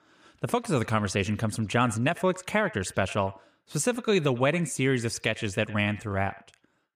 The focus of the conversation comes from John's Netflix character special, specifically the wedding series of sketches that ran throughout.